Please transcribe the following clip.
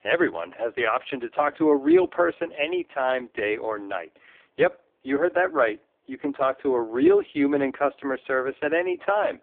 everyone has the option to talk to a real person anytime, day or night. Yep, you heard that right. You can talk to a real human in customer service at any time.